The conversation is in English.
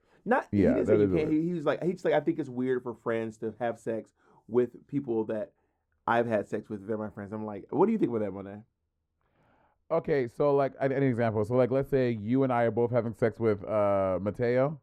Not, yeah, he didn't that say is you can't. He, he was like, he's like, I think it's weird for friends to have sex with people that. I've had sex with they my friends. I'm like, what do you think about that, Monet? Okay, so like any an example. So like let's say you and I are both having sex with uh, Mateo.